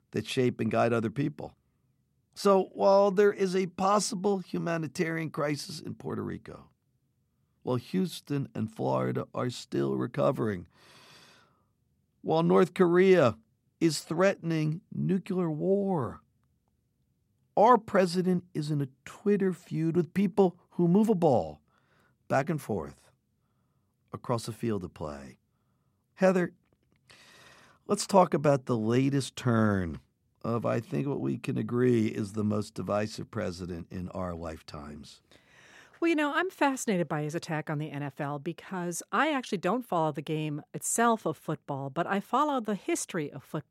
that shape and guide other people. So while there is a possible humanitarian crisis in Puerto Rico, while Houston and Florida are still recovering, while North Korea is threatening nuclear war. Our president is in a Twitter feud with people who move a ball back and forth across a field of play. Heather, let's talk about the latest turn of I think what we can agree is the most divisive president in our lifetimes. Well, you know, I'm fascinated by his attack on the NFL because I actually don't follow the game itself of football, but I follow the history of